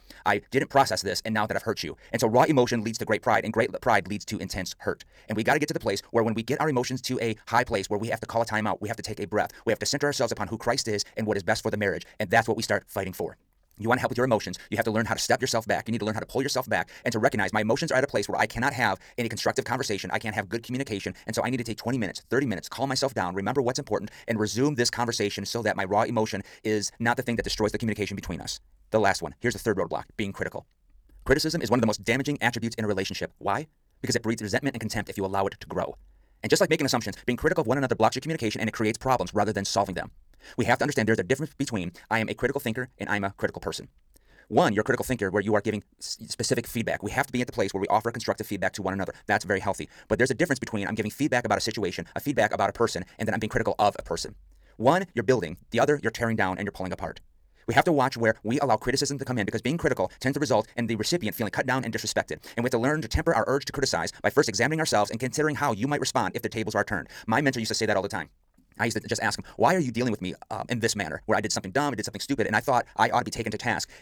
I didn't process this, and now that I've hurt you. And so, raw emotion leads to great pride, and great l- pride leads to intense hurt. And we got to get to the place where, when we get our emotions to a high place where we have to call a timeout, we have to take a breath, we have to center ourselves upon who Christ is and what is best for the marriage. And that's what we start fighting for. You want to help with your emotions. You have to learn how to step yourself back. You need to learn how to pull yourself back and to recognize my emotions are at a place where I cannot have any constructive conversation. I can't have good communication. And so I need to take 20 minutes, 30 minutes, calm myself down, remember what's important, and resume this conversation so that my raw emotion is not the thing that destroys the communication between us. The last one here's the third roadblock being critical. Criticism is one of the most damaging attributes in a relationship. Why? Because it breeds resentment and contempt if you allow it to grow. And just like making assumptions, being critical of one another blocks your communication and it creates problems rather than solving them. We have to understand there's a difference between I am a critical thinker and I'm a critical person. One, you're a critical thinker where you are giving Specific feedback. We have to be at the place where we offer constructive feedback to one another. That's very healthy. But there's a difference between I'm giving feedback about a situation, a feedback about a person, and then I'm being critical of a person. One, you're building, the other, you're tearing down and you're pulling apart we have to watch where we allow criticism to come in because being critical tends to result in the recipient feeling cut down and disrespected and we have to learn to temper our urge to criticize by first examining ourselves and considering how you might respond if the tables were turned my mentor used to say that all the time I used to just ask him, Why are you dealing with me um, in this manner, where I did something dumb and did something stupid, and I thought I ought to be taken to task?